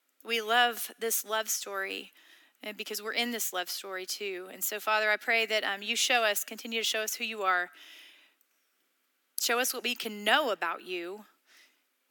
we love this love story and because we're in this love story too. And so, Father, I pray that um, you show us, continue to show us who you are. Show us what we can know about you,